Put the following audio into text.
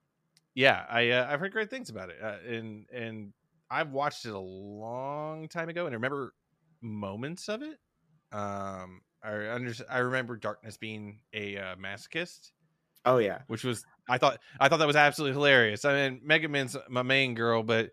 yeah i uh, i've heard great things about it uh, and and i've watched it a long time ago and i remember moments of it um, i under, I remember darkness being a uh, masochist oh yeah which was I thought, I thought that was absolutely hilarious. I mean, Mega Man's my main girl, but